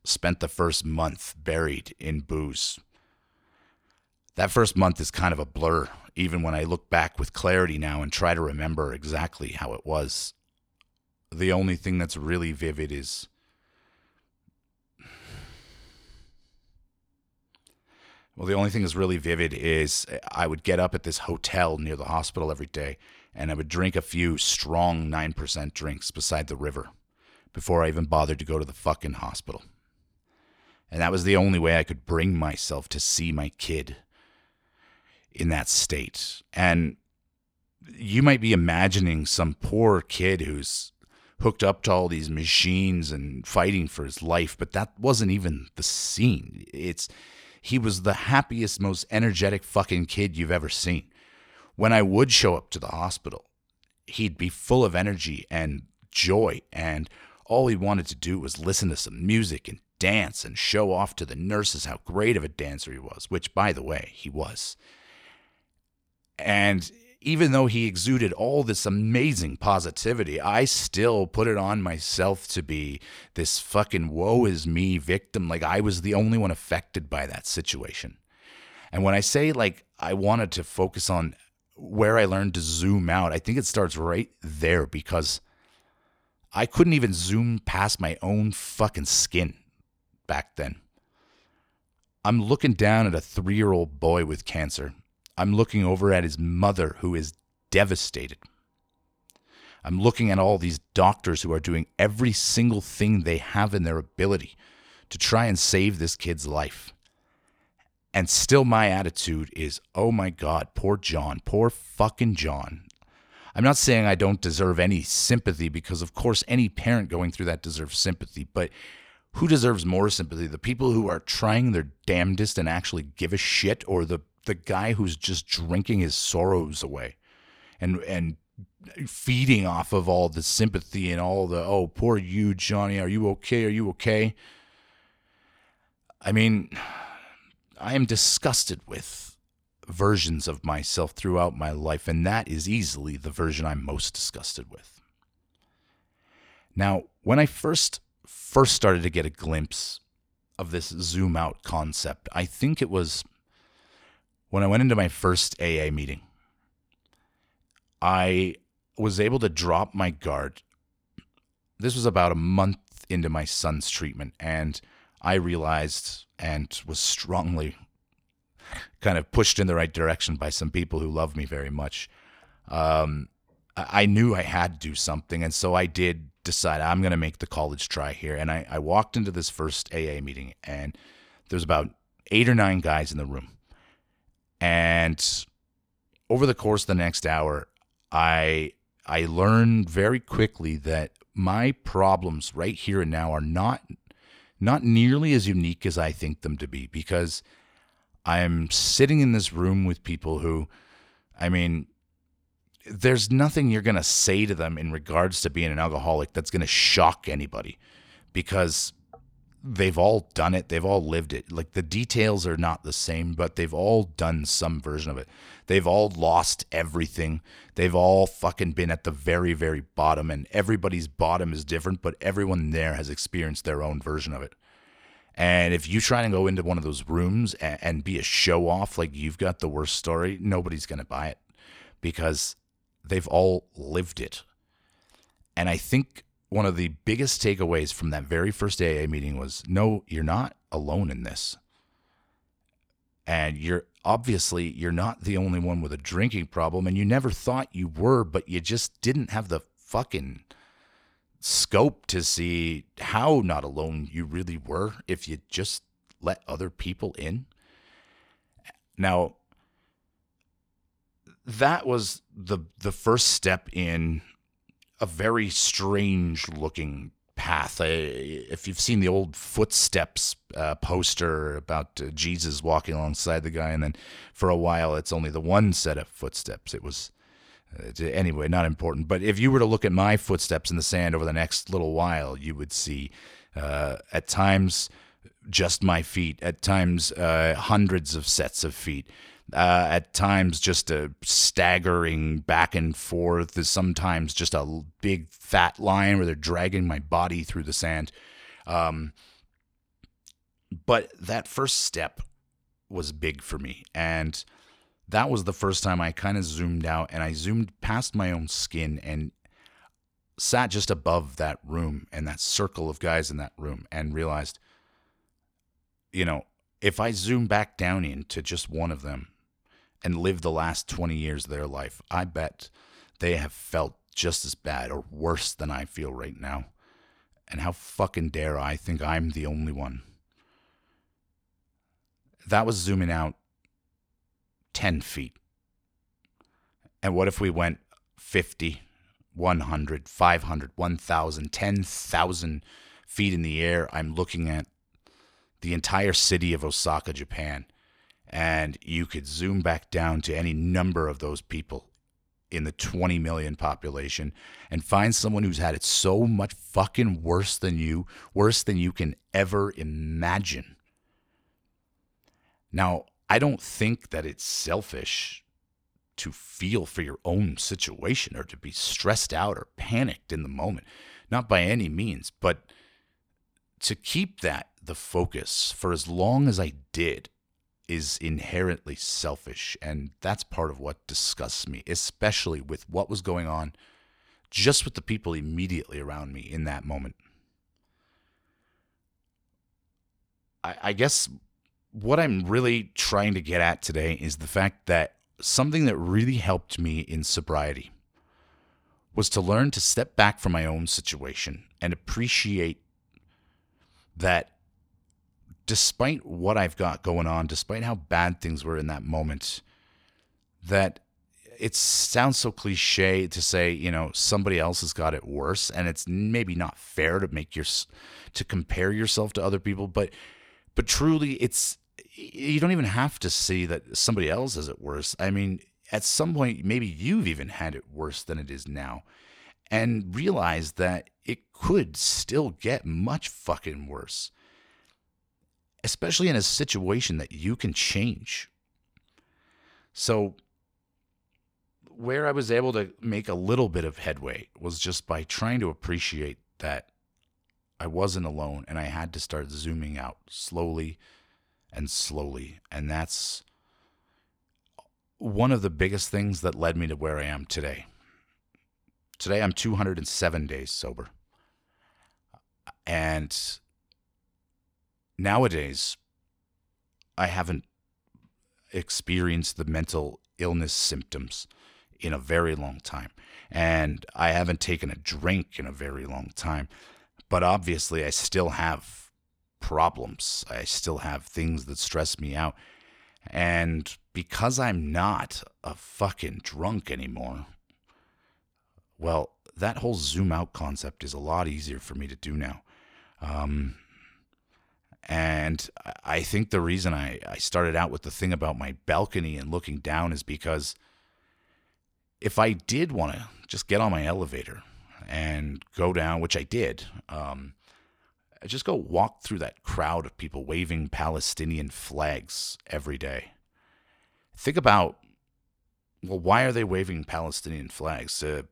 spent the first month buried in booze that first month is kind of a blur even when i look back with clarity now and try to remember exactly how it was the only thing that's really vivid is well the only thing that's really vivid is i would get up at this hotel near the hospital every day and i would drink a few strong 9% drinks beside the river before i even bothered to go to the fucking hospital and that was the only way i could bring myself to see my kid in that state and you might be imagining some poor kid who's hooked up to all these machines and fighting for his life but that wasn't even the scene it's he was the happiest most energetic fucking kid you've ever seen when I would show up to the hospital, he'd be full of energy and joy. And all he wanted to do was listen to some music and dance and show off to the nurses how great of a dancer he was, which, by the way, he was. And even though he exuded all this amazing positivity, I still put it on myself to be this fucking woe is me victim. Like I was the only one affected by that situation. And when I say, like, I wanted to focus on. Where I learned to zoom out, I think it starts right there because I couldn't even zoom past my own fucking skin back then. I'm looking down at a three year old boy with cancer. I'm looking over at his mother who is devastated. I'm looking at all these doctors who are doing every single thing they have in their ability to try and save this kid's life. And still my attitude is, oh my God, poor John, poor fucking John. I'm not saying I don't deserve any sympathy, because of course any parent going through that deserves sympathy. But who deserves more sympathy? The people who are trying their damnedest and actually give a shit, or the, the guy who's just drinking his sorrows away and and feeding off of all the sympathy and all the oh, poor you, Johnny, are you okay? Are you okay? I mean I am disgusted with versions of myself throughout my life and that is easily the version I'm most disgusted with. Now when I first first started to get a glimpse of this zoom out concept I think it was when I went into my first AA meeting. I was able to drop my guard this was about a month into my son's treatment and I realized and was strongly kind of pushed in the right direction by some people who love me very much. Um, I knew I had to do something. And so I did decide I'm going to make the college try here. And I, I walked into this first AA meeting, and there's about eight or nine guys in the room. And over the course of the next hour, I, I learned very quickly that my problems right here and now are not. Not nearly as unique as I think them to be because I'm sitting in this room with people who, I mean, there's nothing you're going to say to them in regards to being an alcoholic that's going to shock anybody because. They've all done it. They've all lived it. Like the details are not the same, but they've all done some version of it. They've all lost everything. They've all fucking been at the very, very bottom, and everybody's bottom is different, but everyone there has experienced their own version of it. And if you try and go into one of those rooms and, and be a show-off, like you've got the worst story, nobody's gonna buy it. Because they've all lived it. And I think one of the biggest takeaways from that very first AA meeting was no you're not alone in this and you're obviously you're not the only one with a drinking problem and you never thought you were but you just didn't have the fucking scope to see how not alone you really were if you just let other people in now that was the the first step in a very strange looking path. If you've seen the old footsteps poster about Jesus walking alongside the guy, and then for a while it's only the one set of footsteps, it was anyway not important. But if you were to look at my footsteps in the sand over the next little while, you would see uh, at times just my feet, at times uh, hundreds of sets of feet. Uh, at times just a staggering back and forth is sometimes just a big fat line where they're dragging my body through the sand. Um, but that first step was big for me. and that was the first time i kind of zoomed out and i zoomed past my own skin and sat just above that room and that circle of guys in that room and realized, you know, if i zoom back down into just one of them, and live the last 20 years of their life, I bet they have felt just as bad or worse than I feel right now. And how fucking dare I think I'm the only one? That was zooming out 10 feet. And what if we went 50, 100, 500, 1,000, 10,000 feet in the air? I'm looking at the entire city of Osaka, Japan and you could zoom back down to any number of those people in the 20 million population and find someone who's had it so much fucking worse than you, worse than you can ever imagine. Now, I don't think that it's selfish to feel for your own situation or to be stressed out or panicked in the moment, not by any means, but to keep that the focus for as long as I did. Is inherently selfish. And that's part of what disgusts me, especially with what was going on just with the people immediately around me in that moment. I, I guess what I'm really trying to get at today is the fact that something that really helped me in sobriety was to learn to step back from my own situation and appreciate that. Despite what I've got going on, despite how bad things were in that moment, that it sounds so cliche to say, you know, somebody else has got it worse. And it's maybe not fair to make your, to compare yourself to other people. But, but truly, it's, you don't even have to see that somebody else has it worse. I mean, at some point, maybe you've even had it worse than it is now and realize that it could still get much fucking worse. Especially in a situation that you can change. So, where I was able to make a little bit of headway was just by trying to appreciate that I wasn't alone and I had to start zooming out slowly and slowly. And that's one of the biggest things that led me to where I am today. Today, I'm 207 days sober. And. Nowadays, I haven't experienced the mental illness symptoms in a very long time. And I haven't taken a drink in a very long time. But obviously, I still have problems. I still have things that stress me out. And because I'm not a fucking drunk anymore, well, that whole zoom out concept is a lot easier for me to do now. Um,. And I think the reason I, I started out with the thing about my balcony and looking down is because if I did want to just get on my elevator and go down, which I did, um, I just go walk through that crowd of people waving Palestinian flags every day. Think about, well, why are they waving Palestinian flags? Uh,